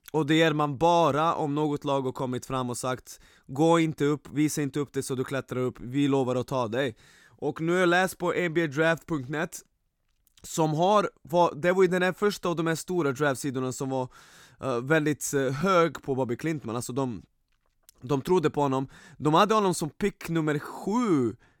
och det är man bara om något lag har kommit fram och sagt gå inte upp, visa inte upp dig så du klättrar upp, vi lovar att ta dig. Och nu har jag läst på abdraft.net som har, det var ju den här första av de här stora draftsidorna som var väldigt hög på Bobby Clintman, alltså de, de trodde på honom. De hade honom som pick nummer 7